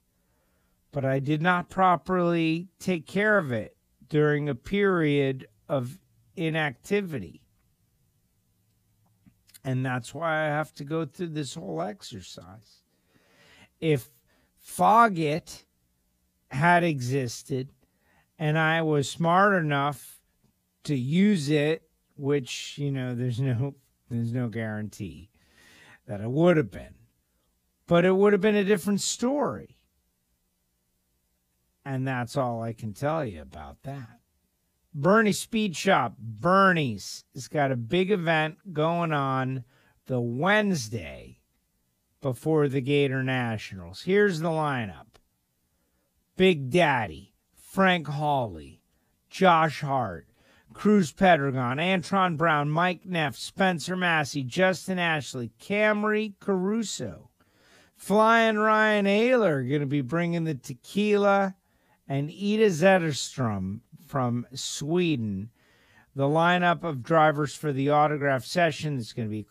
but i did not properly take care of it during a period of inactivity and that's why I have to go through this whole exercise. If Foggit had existed and I was smart enough to use it, which, you know, there's no, there's no guarantee that it would have been, but it would have been a different story. And that's all I can tell you about that. Bernie Speed Shop, Bernie's, has got a big event going on the Wednesday before the Gator Nationals. Here's the lineup Big Daddy, Frank Hawley, Josh Hart. Cruz Pedregon, Antron Brown, Mike Neff, Spencer Massey, Justin Ashley, Camry Caruso, Flying Ryan Ayler, are going to be bringing the tequila and Ida Zetterström from Sweden. The lineup of drivers for the autograph session is going to be